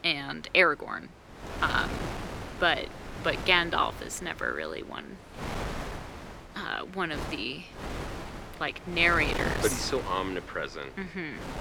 and Aragorn, um, but. But Gandalf is never really one. Uh, one of the like narrators. But he's so omnipresent.